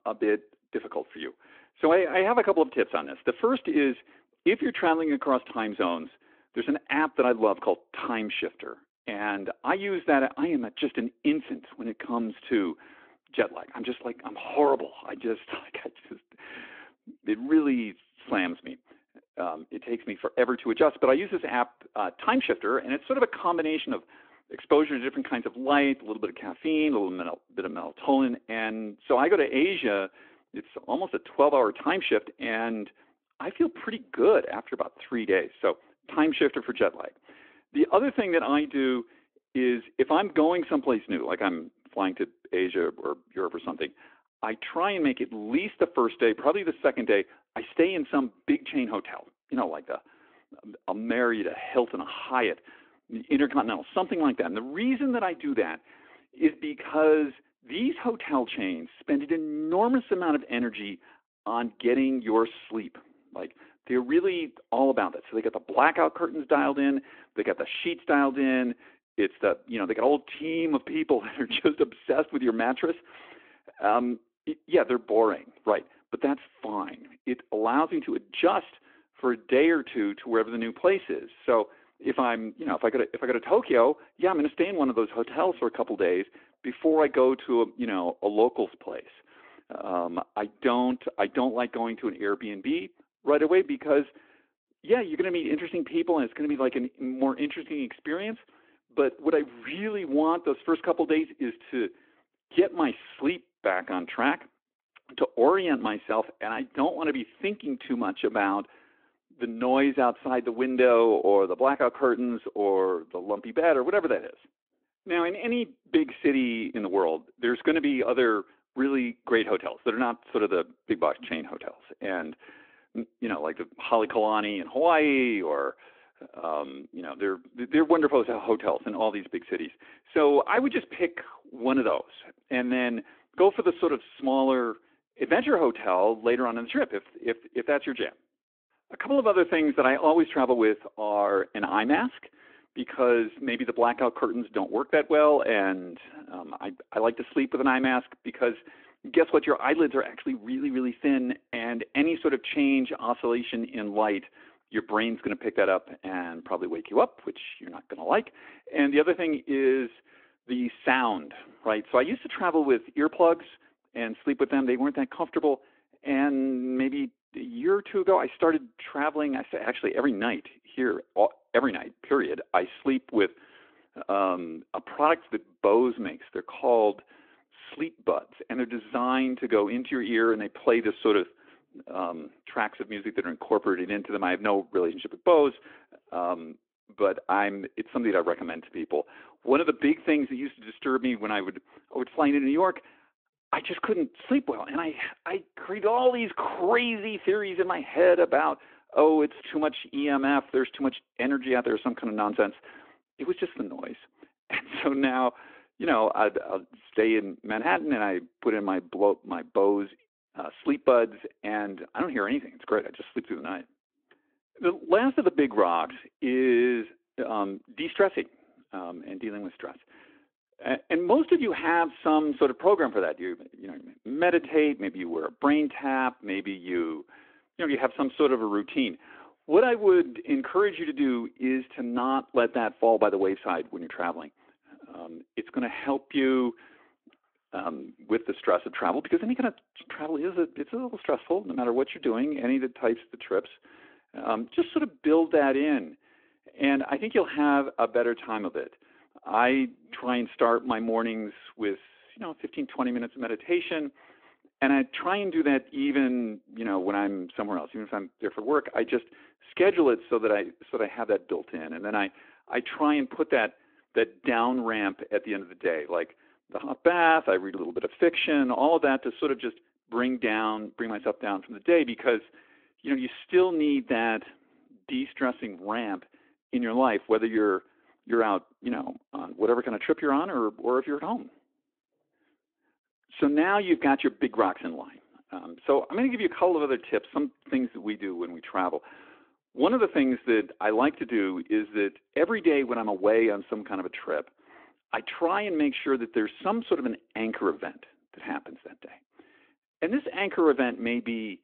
a bit difficult for you. So, I, I have a couple of tips on this. The first is, if you're traveling across time zones, there's an app that I love called Time Shifter, and I use that. I am just an infant when it comes to jet lag. I'm just like I'm horrible. I just like, I just it really slams me. Um, it takes me forever to adjust, but I use this app, uh, Time Shifter, and it's sort of a combination of exposure to different kinds of light, a little bit of caffeine, a little men- a bit of melatonin. And so I go to Asia, it's almost a 12 hour time shift, and I feel pretty good after about three days. So, Time Shifter for jet lag. The other thing that I do is if I'm going someplace new, like I'm flying to Asia or Europe or something, I try and make at least the first day, probably the second day, I stay in some big chain hotel, you know, like the, a Marriott, a Hilton, a Hyatt, Intercontinental, something like that. And the reason that I do that is because these hotel chains spend an enormous amount of energy on getting your sleep. Like they're really all about that. So they got the blackout curtains dialed in, they got the sheets dialed in. It's the, you know, they got a whole team of people that are just obsessed with your mattress. Um. Yeah, they're boring, right? But that's fine. It allows me to adjust for a day or two to wherever the new place is. So if I'm, you know, if I go to, if I go to Tokyo, yeah, I'm going to stay in one of those hotels for a couple of days before I go to, a, you know, a local's place. Um, I don't I don't like going to an Airbnb right away because yeah, you're going to meet interesting people and it's going to be like a more interesting experience. But what I really want those first couple of days is to get my sleep back on track to orient myself. And I don't want to be thinking too much about the noise outside the window or the blackout curtains or the lumpy bed or whatever that is. Now, in any big city in the world, there's going to be other really great hotels that are not sort of the big box chain hotels. And, you know, like the Holly Kalani in Hawaii or, um, you know, they're, they're wonderful hotels in all these big cities. So I would just pick one of those. And then... Go for the sort of smaller adventure hotel later on in the trip, if if if that's your jam. A couple of other things that I always travel with are an eye mask because maybe the blackout curtains don't work that well, and um, I I like to sleep with an eye mask because guess what, your eyelids are actually really really thin, and any sort of change oscillation in light, your brain's going to pick that up and probably wake you up, which you're not going to like. And the other thing is the sound right so i used to travel with earplugs and sleep with them they weren't that comfortable and maybe a year or two ago i started traveling i st- actually every night here all- every night period i sleep with um, a product that bose makes they're called sleep buds and they're designed to go into your ear and they play this sort of um, tracks of music that are incorporated into them i have no relationship with bose um, but I'm. It's something that I recommend to people. One of the big things that used to disturb me when I would I would fly into New York, I just couldn't sleep well, and I I created all these crazy theories in my head about oh it's too much EMF, there's too much energy out there, some kind of nonsense. It was just the noise, and so now you know I, I'll stay in Manhattan and I put in my blow, my Bose uh, sleep buds, and I don't hear anything. It's great. I just sleep through the night. The last of the big rocks is um, de-stressing um, and dealing with stress. And most of you have some sort of program for that. You you know meditate, maybe you wear a brain tap, maybe you you know you have some sort of a routine. What I would encourage you to do is to not let that fall by the wayside when you're traveling. Um, it's going to help you um, with the stress of travel because any kind of travel is a, it's a little stressful no matter what you're doing. Any of the types of the trips. Um, just sort of build that in. And I think you'll have a better time of it. I try and start my mornings with, you know, 15, 20 minutes of meditation. And I try and do that even, you know, when I'm somewhere else, even if I'm there for work. I just schedule it so that I so that I have that built in. And then I I try and put that that down ramp at the end of the day, like the hot bath, I read a little bit of fiction, all of that to sort of just bring down, bring myself down from the day because. You know, you still need that de-stressing ramp in your life, whether you're you're out, you know, on whatever kind of trip you're on, or or if you're at home. So now you've got your big rocks in line. Um, so I'm going to give you a couple of other tips, some things that we do when we travel. One of the things that I like to do is that every day when I'm away on some kind of a trip, I try and make sure that there's some sort of an anchor event that happens that day, and this anchor event may be